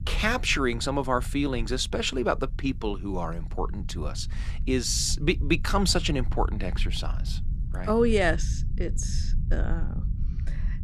capturing some of our feelings, especially about the people who are important to us, is be, becomes such an important exercise. Right? Oh yes, it's. Uh